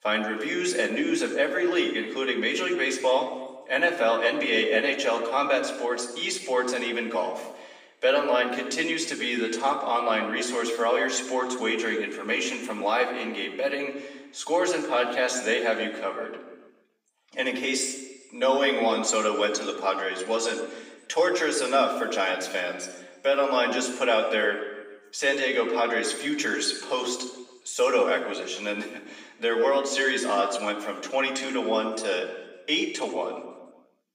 Find reviews and news of every league, including Major League Baseball, NFL, NBA, NHL, combat sports, esports, and even golf. BetOnline online continues to be the top online resource for all your sports wagering information from live in-game betting, scores, and podcasts. They have you covered. And In a case knowing Juan Soto went to the Padres wasn't torturous enough for Giants fans, Bet Online just put out their San Diego Padres futures post Soto acquisition, and their World Series odds went from twenty-two to one to eight to one.